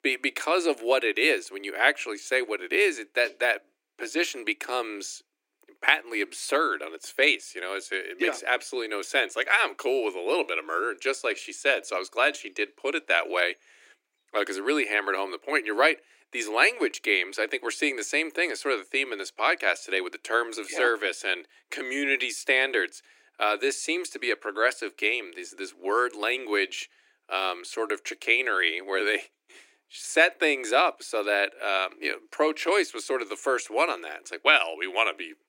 because of what it is, when you actually say what it is, that that position becomes. Patently absurd on its face. You know, it's, it makes yeah. absolutely no sense. Like, I'm cool with a little bit of murder, just like she said. So I was glad she did put it that way because uh, it really hammered home the point. And you're right. These language games, I think we're seeing the same thing as sort of the theme in this podcast today with the terms of yeah. service and community standards. Uh, this seems to be a progressive game. These, this word language um, sort of chicanery where they set things up so that um, you know, pro choice was sort of the first one on that. It's like, well, we want to be